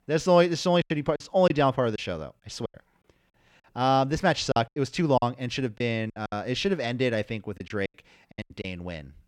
That's the only. This is only shitty part. It's only down part of the show, though. I swear. Uh, this match sucked. It was too long and should have been. Uh, it should have ended, I think, with a Drake and Dane win.